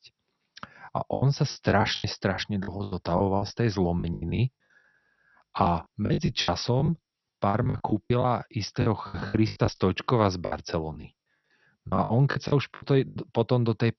a on sa strašne, strašne dlho zotavoval z tej zlomeniny a medzi časom Parma kúpila istého Christa Stočkova z Barcelony. No a on keď sa už po tej, potom do tej